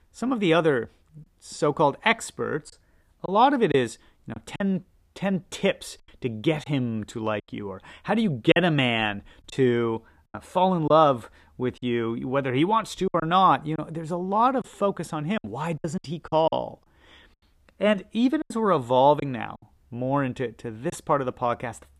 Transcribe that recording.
some of the other so called experts, a lot of it is, you know, 10, 10 tips to get him to like you or how do you get a man to uh, fall in love with you whether he wants to or not you know there's a lot of focus on him why doesn't he call and even as we're evolving now more into to this part of the podcast the